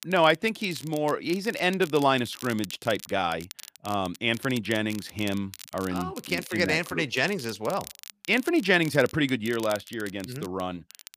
No, I think he's more he's an end of the line of scrimmage type guy. Um Anthony Jennings him are in Oh, we can't in, forget in Anthony group. Jennings as well. Anthony Jennings had a pretty good year last year against mm-hmm. the run.